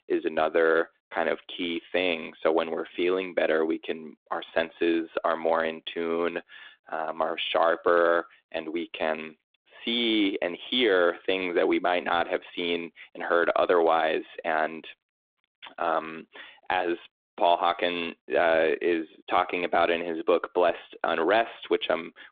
is another kind of key thing so when we're feeling better we can our senses are more in tune um are sharper and we can see and hear things that we might not have seen and heard otherwise and um as Paul Hawken uh, is talking about in his book, Blessed Unrest, which, I'm,